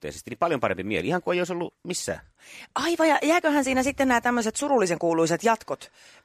niin paljon parempi mieli, ihan kuin ei olisi ollut missään. Aivan, ja jääköhän siinä sitten nämä tämmöiset surullisen kuuluiset jatkot